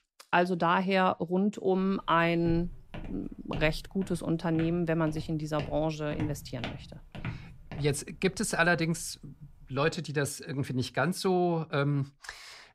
Also daher rund um ein recht gutes Unternehmen, wenn man sich in dieser Branche investieren möchte. Jetzt gibt es allerdings Leute, die das irgendwie nicht ganz so ähm,